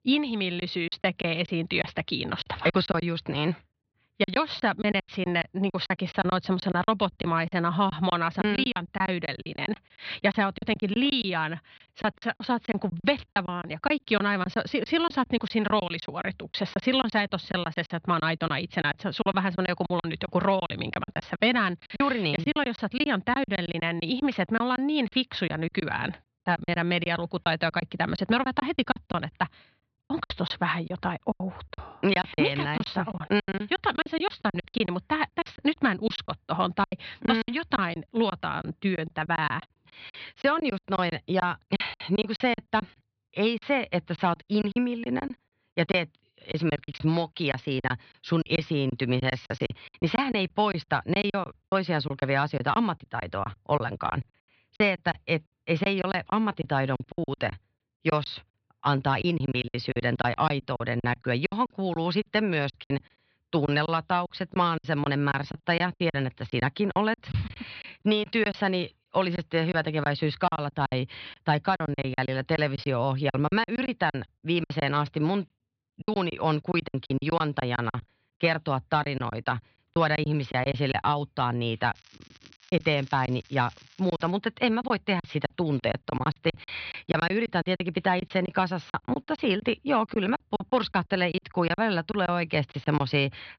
inhimillisyys tekee työstä kiinnostavaa. Eikö se on just niin? Ja jos sä menet sinne, niin kuin säkin sanoit, semmoisena robottimaisena hahmona, sä oot hmm. liian täydellinen. Ja sä oot jotenkin liian, sä, oot, sä osaat sen kuin vettä vaan. Ja kaikki on aivan, sä, silloin sä oot niin kuin siinä roolisuorituksessa. Silloin sä et ole sellaisessa, että mä oon aitona itsenä. Että sulla on vähän semmoinen, joku mulla on nyt joku rooli, minkä mä tässä vedän. Niin. Ja silloin, jos sä oot liian täydellinen, niin ihmiset, me ollaan niin fiksuja nykyään. Tää meidän medialukutaito ja kaikki tämmöiset. Me ruvetaan heti katsoa, että... Onko tuossa vähän jotain outoa? Ja teen Mikä Tuossa mm. Mä en saa jostain nyt kiinni, mutta täs, nyt mä en usko tuohon. Tai tuossa on mm. jotain luotaan työntävää. Se on just noin. Ja niin kuin se, että ei se, että sä oot inhimillinen ja teet esimerkiksi mokia siinä sun esiintymisessäsi, niin sehän ei poista, ne ei ole toisiaan sulkevia asioita ammattitaitoa ollenkaan. Se, että et, se ei ole ammattitaidon puute, jos antaa inhimillisyyden tai aitouden näkyä, johon kuuluu sitten myöskin tunnellataukset Mä oon semmoinen märsättäjä, tiedän, että sinäkin olet. Niin työssäni oli se sitten hyvä tai, tai kadonneen jäljellä televisio-ohjelma. Mä yritän viimeiseen asti, mun duuni on kuitenkin juontajana kertoa tarinoita, tuoda ihmisiä esille, auttaa niitä eteenpäin ja muuta, mutta en mä voi tehdä sitä tunteettomasti. Ja mä yritän tietenkin pitää itseni kasassa, mutta silti, joo, kyllä mä purskahtelen itkuun ja välillä tulee oikeasti semmoisia